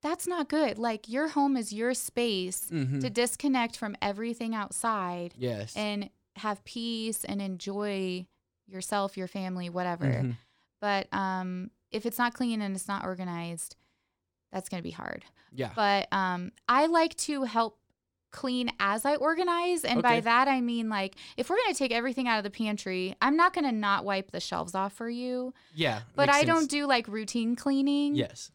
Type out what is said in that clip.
that's not good. Like, your home is your space mm-hmm. to disconnect from everything outside. Yes. And have peace and enjoy yourself, your family, whatever. Mm-hmm. But um, if it's not clean and it's not organized, that's going to be hard. Yeah. But um, I like to help clean as I organize. And okay. by that, I mean, like, if we're going to take everything out of the pantry, I'm not going to not wipe the shelves off for you. Yeah. But makes I sense. don't do like routine cleaning. Yes.